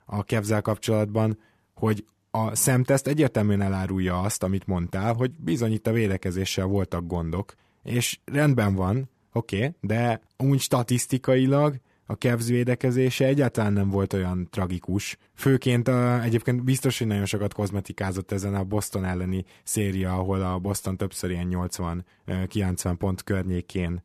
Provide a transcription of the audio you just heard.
a Kevzel kapcsolatban, hogy a szemteszt egyértelműen elárulja azt, amit mondtál, hogy bizonyít a védekezéssel voltak gondok, és rendben van, oké, okay, de úgy statisztikailag a kevzvédekezése egyáltalán nem volt olyan tragikus. Főként egyébként biztos, hogy nagyon sokat kozmetikázott ezen a Boston elleni széria, ahol a Boston többször ilyen 80-90 pont környékén